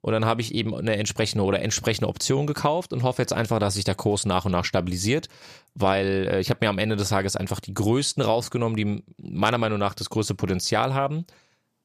und dann habe ich eben eine entsprechende oder entsprechende Option gekauft und hoffe jetzt einfach dass sich der Kurs nach und nach stabilisiert weil äh, ich habe mir am Ende des Tages einfach die größten rausgenommen die meiner Meinung nach das größte Potenzial haben